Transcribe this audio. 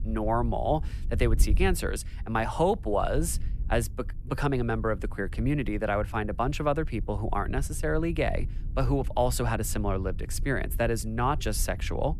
normal, that they would seek answers. And my hope was as be- becoming a member of the queer community that i would find a bunch of other people who aren't necessarily gay but who have also had a similar lived experience that is not just sexual